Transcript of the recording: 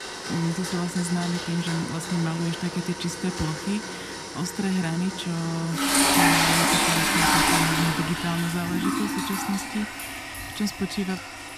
Ty si vlastne známy tým, že vlastne maluješ také tie čisté plochy, ostré hrany, čo teda je to teraz skôr taká možno digitálna záležitosť v súčasnosti. V čom spočíva